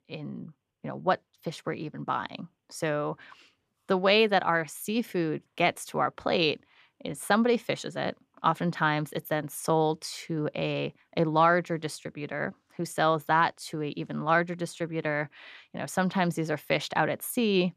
in you know what fish we're even buying. So the way that our seafood gets to our plate. Is somebody fishes it, oftentimes it's then sold to a a larger distributor who sells that to an even larger distributor. You know, sometimes these are fished out at sea,